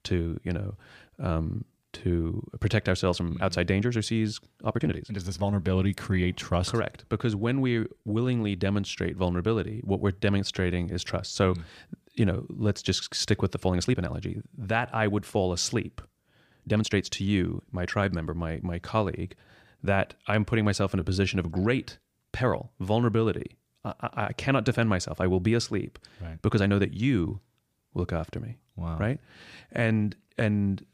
to you know um, to protect ourselves from mm-hmm. outside dangers or seize opportunities and does this vulnerability create trust correct because when we willingly demonstrate vulnerability what we're demonstrating is trust so mm-hmm you know, let's just stick with the falling asleep analogy that I would fall asleep demonstrates to you, my tribe member, my, my colleague that I'm putting myself in a position of great peril, vulnerability. I, I cannot defend myself. I will be asleep right. because I know that you look after me. Wow. Right. And, and